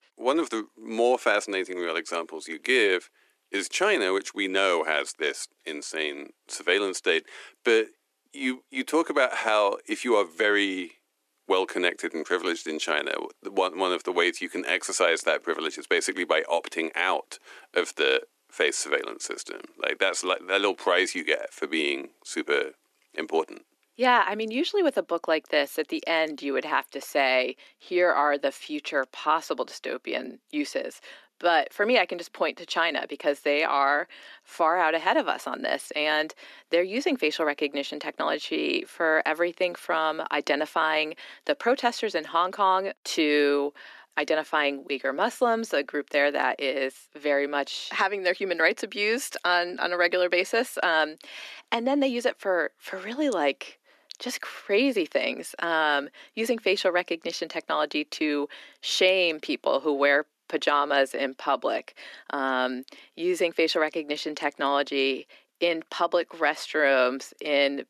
one of the more fascinating real examples you give is china which we know has this insane surveillance state but you, you talk about how if you are very well connected and privileged in china one, one of the ways you can exercise that privilege is basically by opting out of the face surveillance system like that's like that little prize you get for being super important yeah, I mean, usually with a book like this, at the end you would have to say here are the future possible dystopian uses. But for me, I can just point to China because they are far out ahead of us on this, and they're using facial recognition technology for everything from identifying the protesters in Hong Kong to identifying Uyghur Muslims, a group there that is very much having their human rights abused on on a regular basis, um, and then they use it for for really like. Just crazy things. Um, using facial recognition technology to shame people who wear pajamas in public. Um, using facial recognition technology in public restrooms in